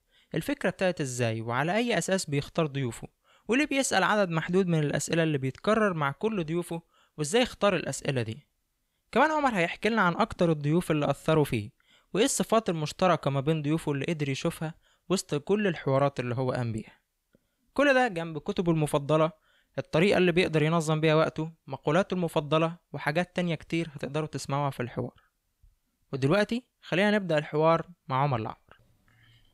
الفكرة بتاعت ازاي وعلى اي اساس بيختار ضيوفه وليه بيسأل عدد محدود من الاسئلة اللي بيتكرر مع كل ضيوفه وازاي اختار الاسئلة دي كمان عمر هيحكي لنا عن اكتر الضيوف اللي اثروا فيه وايه الصفات المشتركه ما بين ضيوفه اللي قدر يشوفها وسط كل الحوارات اللي هو قام بيها كل ده جنب كتبه المفضله الطريقه اللي بيقدر ينظم بيها وقته مقولاته المفضله وحاجات تانية كتير هتقدروا تسمعوها في الحوار ودلوقتي خلينا نبدا الحوار مع عمر العمر